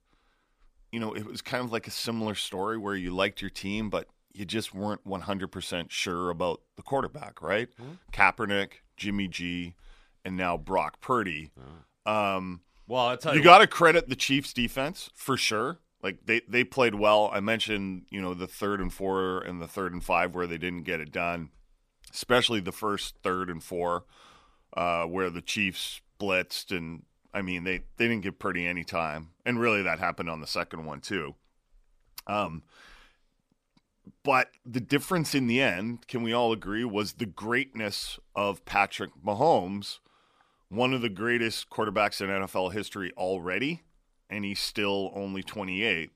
you know, it was kind of like a similar story where you liked your team, but you just weren't 100% sure about the quarterback, right? Mm-hmm. Kaepernick, Jimmy G, and now Brock Purdy. Mm-hmm. Um, well, I'll tell you what- got to credit the Chiefs' defense for sure. Like they, they played well. I mentioned, you know, the third and four and the third and five where they didn't get it done, especially the first third and four uh, where the Chiefs blitzed and i mean they, they didn't get pretty any time and really that happened on the second one too um, but the difference in the end can we all agree was the greatness of patrick mahomes one of the greatest quarterbacks in nfl history already and he's still only 28